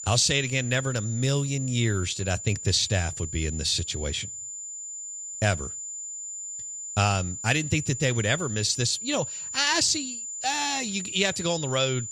I'll say it again: never in a million years did I think this staff would be in this situation ever. Um, I didn't think that they would ever miss this. You know, I see uh, you. You have to go on the road